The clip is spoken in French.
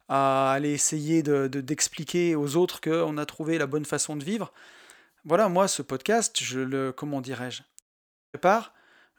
à aller essayer de, de, d'expliquer aux autres qu'on a trouvé la bonne façon de vivre. Voilà, moi, ce podcast, je le. Comment dirais-je prépare,